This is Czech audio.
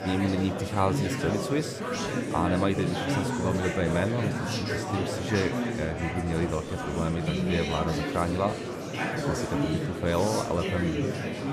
ním nyní přichází z Credit Suisse a nemají teď ve Švýcarsku velmi dobré jméno. Myslím si, že kdyby měli velké problémy, tak by je vláda zachránila. Klasika to big to fail, ale ten